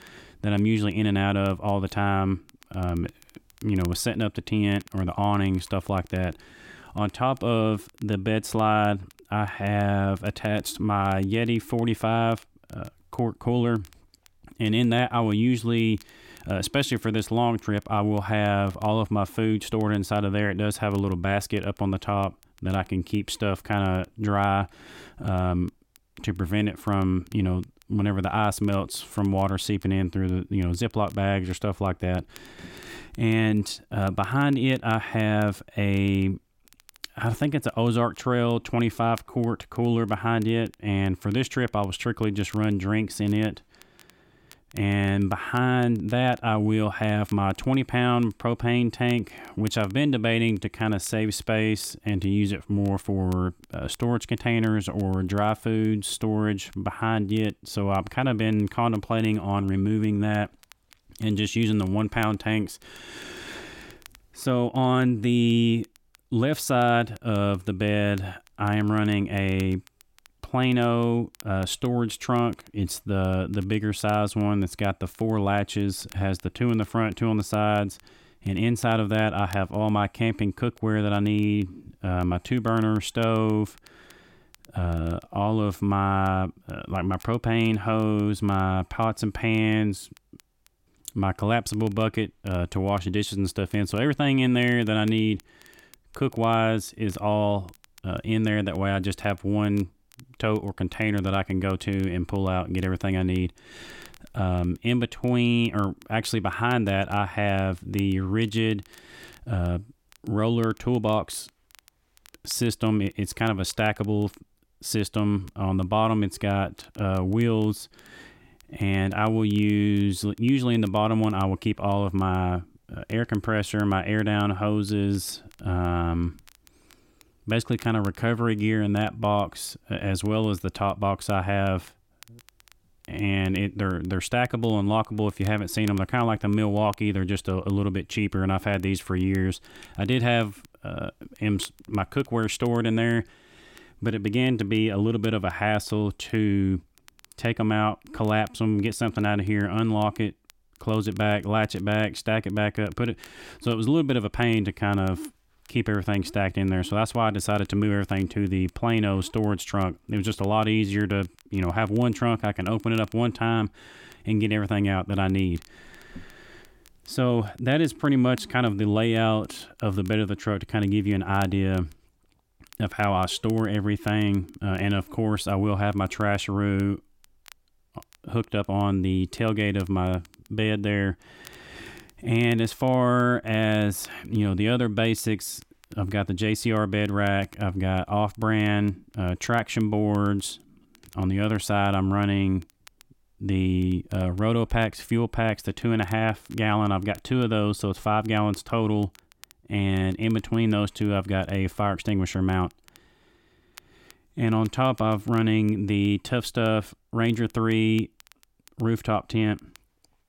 That I'm usually in and out of all the time, um, you know, with setting up the tent or the awning stuff like that. On top of the bed slide, I have attached my Yeti 45 quart uh, cooler, and in that I will usually uh, especially for this long trip, I will have all of my food stored inside of there. It does have a little basket up on the top that I can keep stuff kind of dry um, to prevent it from, you know, whenever the ice melts from water seeping in through the, you know, Ziploc bags or stuff like that. And uh, behind it, I have a, I think it's an Ozark Trail 25 quart cooler behind it. And for this trip, I was strictly just run drinks in it. And behind that, I will have my 20 pound propane tank, which I've been debating to kind of save space and to use it more for uh, storage containers or dry food storage behind it. So I've kind of been contemplating on removing that and just using the one pound tanks. So on the left side of the bed, I am running a Plano uh, storage trunk. It's the, the bigger size one. That's got the four latches. Has the two in the front, two on the sides. And inside of that, I have all my camping cookware that I need. Uh, my two burner stove. Uh, all of my uh, like my propane hose, my pots and pans, my collapsible bucket uh, to wash the dishes and stuff in. So everything in there that I need cook wise is all uh, in there. That way, I just have one tote or container that i can go to and pull out and get everything i need um in between or actually behind that i have the rigid uh roller toolbox system it's kind of a stackable system on the bottom it's got uh wheels and i will use usually in the bottom one i will keep all of my uh, air compressor my air down hoses um Basically, kind of recovery gear in that box, as well as the top box I have, and it, they're they're stackable and lockable. If you haven't seen them, they're kind of like the Milwaukee. They're just a, a little bit cheaper, and I've had these for years. I did have uh, my cookware stored in there, but it began to be a little bit of a hassle to take them out, collapse them, get something out of here, unlock it, close it back, latch it back, stack it back up, put it. So it was a little bit of a pain to kind of. Keep everything stacked in there, so that's why I decided to move everything to the Plano storage trunk. It was just a lot easier to, you know, have one trunk, I can open it up one time and get everything out that I need. So, that is pretty much kind of the layout of the bed of the truck to kind of give you an idea of how I store everything. Uh, and of course, I will have my trash root hooked up on the tailgate of my bed there and as far as you know the other basics i've got the jcr bed rack i've got off brand uh, traction boards on the other side i'm running the uh, roto packs fuel packs the two and a half gallon i've got two of those so it's five gallons total and in between those two i've got a fire extinguisher mount and on top I'm running the tough stuff ranger 3 rooftop tent